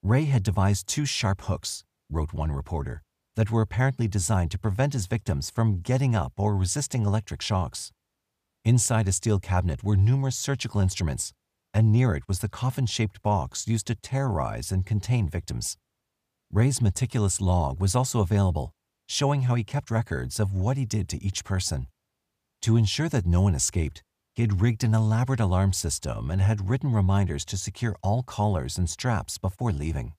Ray had devised two sharp hooks, wrote one reporter, that were apparently designed to prevent his victims from getting up or resisting electric shocks. Inside a steel cabinet were numerous surgical instruments, and near it was the coffin shaped box used to terrorize and contain victims. Ray's meticulous log was also available, showing how he kept records of what he did to each person to ensure that no one escaped he'd rigged an elaborate alarm system and had written reminders to secure all collars and straps before leaving